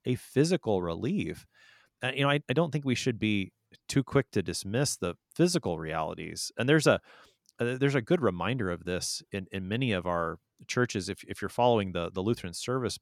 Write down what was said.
a physical relief. And uh, you know, I, I don't think we should be too quick to dismiss the physical realities. And there's a uh, there's a good reminder of this in, in many of our churches if, if you're following the the Lutheran service